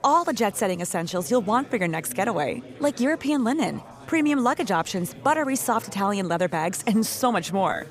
all the jet setting essentials you'll want for your next getaway, like European linen, premium luggage options, buttery soft Italian leather bags, and so much more.